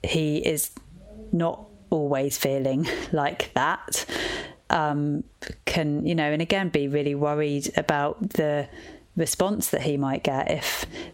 he is not always feeling like that. Um, can you know and again be really worried about the response that he might get if